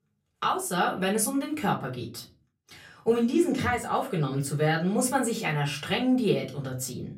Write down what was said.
außer wenn es um den Körper geht. Um in diesen Kreis aufgenommen zu werden, muss man sich einer strengen Diät unterziehen,